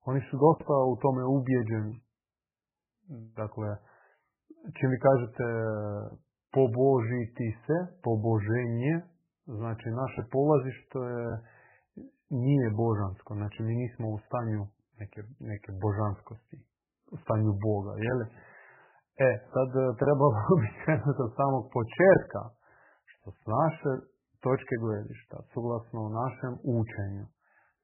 oni su dosta u tome ubjeđeni. Dakle, čim vi kažete pobožiti se, poboženje, znači naše polazište je, nije božansko, znači mi nismo u stanju neke, neke božanskosti, u stanju Boga, jeli? E, sad trebalo bi krenuti od samog početka, što s naše točke gledišta, suglasno o našem učenju,